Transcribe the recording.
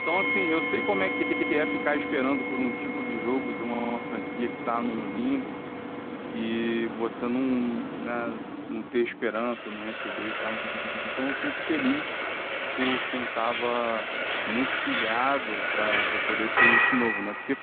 assim, eu sei como é que é ficar esperando por um tipo de jogo de uma franquia que tá num limbo e você não, né, não ter esperança, não receber e tal. Então eu fico feliz por quem tava muito pilhado para poder ter isso de novo, né? Porque